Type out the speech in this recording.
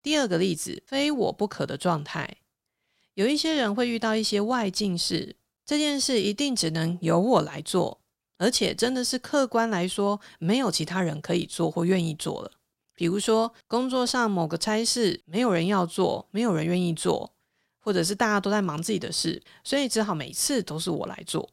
第二个例子，非我不可的状态，有一些人会遇到一些外境事。这件事一定只能由我来做，而且真的是客观来说，没有其他人可以做或愿意做了。比如说，工作上某个差事没有人要做，没有人愿意做，或者是大家都在忙自己的事，所以只好每次都是我来做